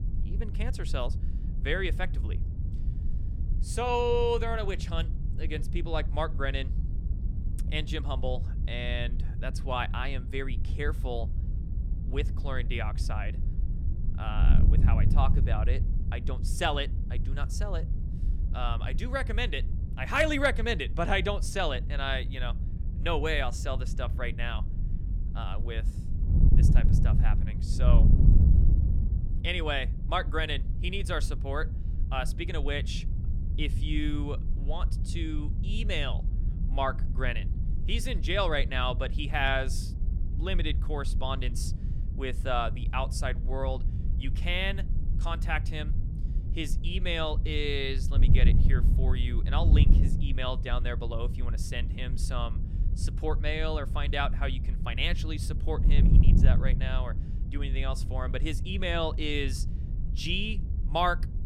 even cancer cells very effectively. So they're on a witch hunt against people like Mark Brennan and Jim Humble. And that's why I am very careful with chlorine dioxide, uh, with how I talk about it. I don't sell it. I do not sell it. Um, I do recommend it. I highly recommend it, but I don't sell it. And I, you know, no way i'll sell this stuff right now uh, with this type of stuff happening. so anyway, mark grennan, he needs our support. Uh, speaking of which, if you want to email mark grennan, he's in jail right now, but he has limited correspondence with uh, the outside world. you can contact him. his email is let me get it here for you, and i'll link his email down there below if you want to send him some. Support mail or find out how you can financially support him. He needs that right now or do anything else for him. But his email is gmark777